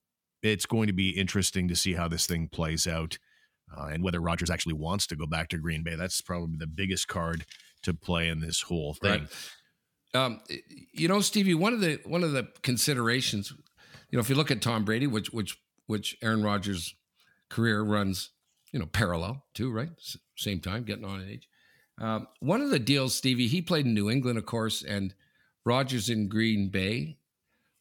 it's going to be interesting to see how this thing plays out. Uh, and whether Rogers actually wants to go back to Green Bay—that's probably the biggest card to play in this whole thing. Right. Um, you know, Stevie, one of the one of the considerations—you know—if you look at Tom Brady, which which which Aaron Rodgers' career runs, you know, parallel to right, S- same time, getting on in age. Um, one of the deals, Stevie, he played in New England, of course, and Rogers in Green Bay.